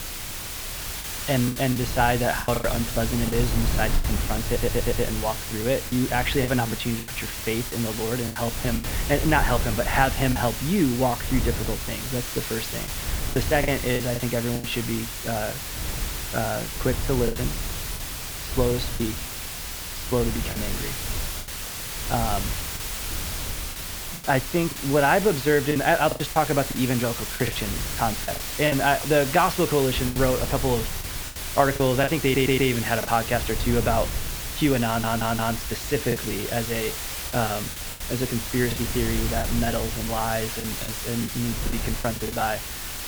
and, and decide that however unpleasant it is and decide to confront it and walk through it, you actually have an opportunity to put your faith in the lord and help him and not help him, but have him help you walk through difficult things. that's the first thing. the second is i think everyone should be uh, uh, quick to listen. Slow to speak, slow to become angry. Um, I think what I've observed, and I'll just talk about the evangelical Christian context. And I, the Gospel Coalition wrote a couple of articles. I think they even had a podcast or two about QAnon specifically as a um, as a conspiracy theory that meddles and lies and as, and needs to be confronted by